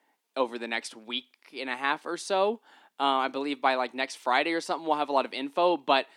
over the next week and a half or so. Uh, I believe by like next Friday or something we'll have a lot of info but